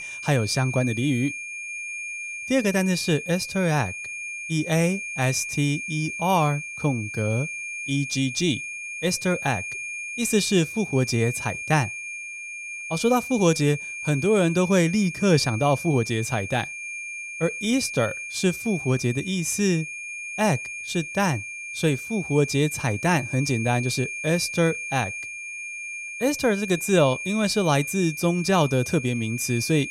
，还有相关的俚语。第二个单词是 e s t e r egg，E A S T E R 空格 E G G Easter egg 意思是复活节彩蛋。哦，说到复活节，很多人都会立刻想到复活节彩蛋。而 Easter 是复活节的意思，egg 是蛋，所以复活节彩蛋很简单，就是 Easter egg。Easter 这个字哦，因为是来自宗教的特别名词，所